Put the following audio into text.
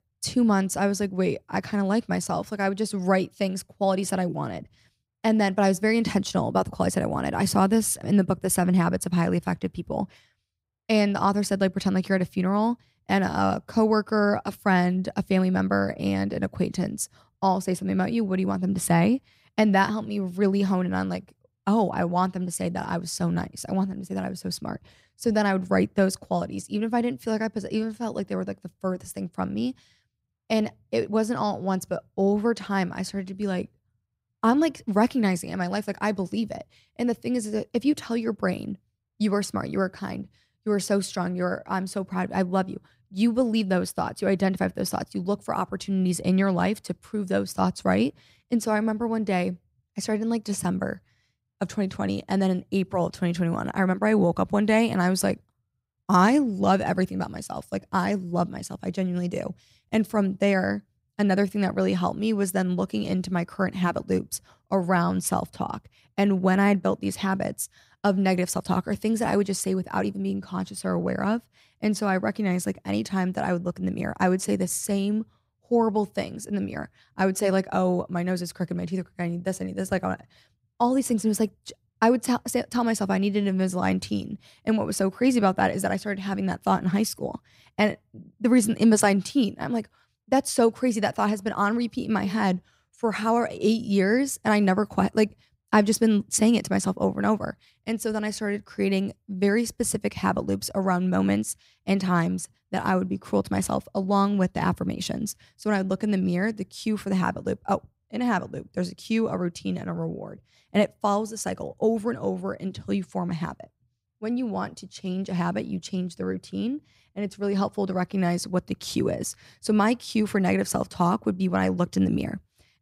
two months i was like wait i kind of like myself like i would just write things qualities that i wanted and then but i was very intentional about the qualities that i wanted. i saw this in the book the 7 habits of highly effective people. and the author said like pretend like you're at a funeral and a coworker, a friend, a family member and an acquaintance all say something about you. what do you want them to say? and that helped me really hone in on like oh, i want them to say that i was so nice. i want them to say that i was so smart. so then i would write those qualities even if i didn't feel like i pos- even felt like they were like the furthest thing from me. and it wasn't all at once, but over time i started to be like I'm like recognizing in my life, like I believe it. And the thing is, is, that if you tell your brain, you are smart, you are kind, you are so strong, you're, I'm so proud, I love you. You believe those thoughts, you identify with those thoughts, you look for opportunities in your life to prove those thoughts right. And so I remember one day, I started in like December of 2020 and then in April of 2021. I remember I woke up one day and I was like, I love everything about myself. Like I love myself, I genuinely do. And from there, Another thing that really helped me was then looking into my current habit loops around self-talk and when I had built these habits of negative self-talk or things that I would just say without even being conscious or aware of. And so I recognized like anytime that I would look in the mirror, I would say the same horrible things in the mirror. I would say like, oh, my nose is crooked. My teeth are crooked. I need this. I need this. Like all these things. And it was like, I would t- t- tell myself I needed an Invisalign teen. And what was so crazy about that is that I started having that thought in high school. And the reason Invisalign teen, I'm like, that's so crazy. That thought has been on repeat in my head for how are eight years? And I never quite like, I've just been saying it to myself over and over. And so then I started creating very specific habit loops around moments and times that I would be cruel to myself, along with the affirmations. So when I would look in the mirror, the cue for the habit loop oh, in a habit loop, there's a cue, a routine, and a reward. And it follows the cycle over and over until you form a habit. When you want to change a habit, you change the routine, and it's really helpful to recognize what the cue is. So my cue for negative self-talk would be when I looked in the mirror,